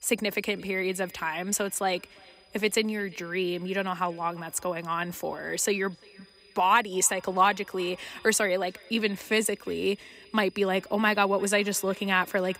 significant periods of time. So it's like if it's in your dream, you don't know how long that's going on for. So your body psychologically or sorry, like even physically might be like, oh my God, what was I just looking at for